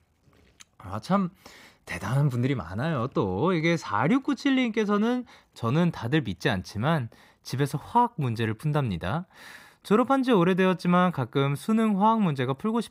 아참 대단한 분들이 많아요, 또. 이게 4697님께서는 저는 다들 믿지 않지만 집에서 화학 문제를 푼답니다. 졸업한 지 오래되었지만 가끔 수능 화학 문제가 풀고